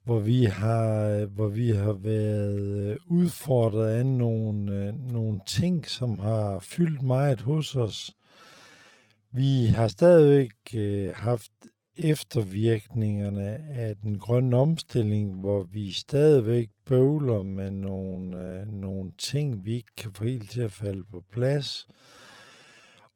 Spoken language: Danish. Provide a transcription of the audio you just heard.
hvor vi, har, hvor vi har været udfordret af nogle, nogle, ting, som har fyldt meget hos os. Vi har stadigvæk haft eftervirkningerne af den grønne omstilling, hvor vi stadigvæk bøvler med nogle, nogle ting, vi ikke kan få helt til at falde på plads.